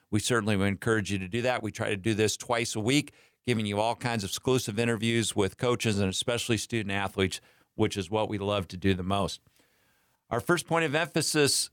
We certainly would encourage you to do that. We try to do this twice a week, giving you all kinds of exclusive interviews with coaches and especially student athletes, which is what we love to do the most. Our first point of emphasis